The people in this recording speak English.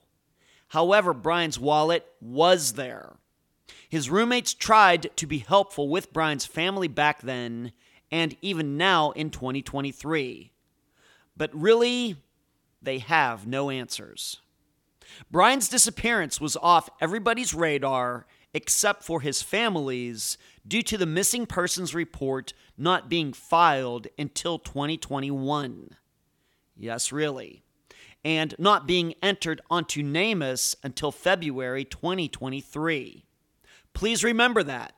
However, Brian's wallet was there. His roommates tried to be helpful with Brian's family back then and even now in 2023. But really they have no answers. Brian's disappearance was off everybody's radar except for his family's due to the missing persons report not being filed until 2021. Yes, really. And not being entered onto Namus until February 2023. Please remember that